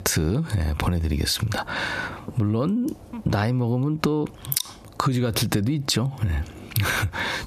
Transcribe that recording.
예, 보내드리겠습니다 물론 나이 먹으면 또 거지 같을 때도 있죠 예.